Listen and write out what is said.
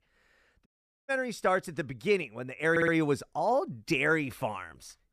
The documentary starts at the beginning when the area was all dairy farms.